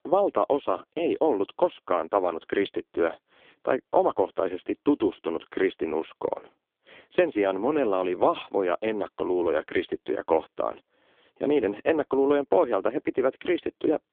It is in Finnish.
valtaosa ei ollut koskaan tavannut kristittyä tai omakohtaisesti tutustunut kristinuskoon. Sen sijaan monella oli vahvoja ennakkoluuloja kristittyjä kohtaan, ja niiden ennakkoluulojen pohjalta he pitivät kristittyjä